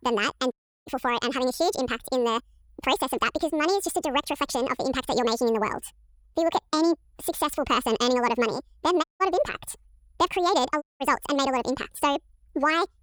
than that and grateful for it and having a huge impact in the process of that because money is just a direct reflection of the impact that you're making in the world. If you look at any successful person earning a lot of money, they've made lot of impact they've created a lot results and made a lot of impact so why